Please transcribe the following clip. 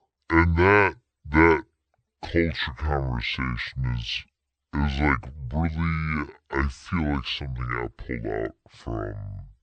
And that that culture conversation is is like really I feel like something I pulled out from